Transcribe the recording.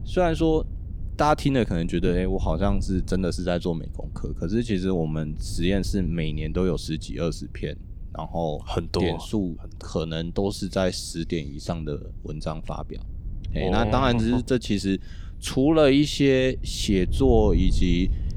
虽然说大家听了可能觉得，哎、欸，我好像是真的是在做美工课，可是其实我们实验室每年都有十几二十篇，然后很多点数可能都是在十点以上的文章发表。哎，那当然这是这其实除了一些写作以及